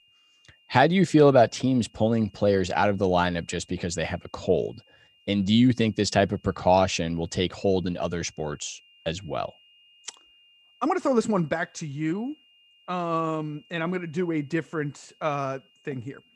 how do you feel about teams pulling players out of the lineup just because they have a cold and do you think this type of precaution will take hold in other sports as well i'm going to throw this one back to you um, and I'm gonna do a different uh thing here.